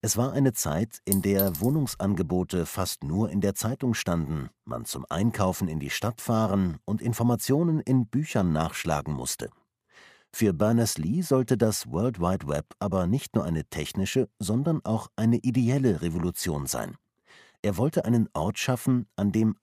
Es war eine Zeit, in der Wohnungsangebote fast nur in der Zeitung standen, man zum Einkaufen in die Stadt fahren und Informationen in Büchern nachschlagen musste. Für Berners-Lee sollte das World Wide Web aber nicht nur eine technische, sondern auch eine ideelle Revolution sein. Er wollte einen Ort schaffen, an dem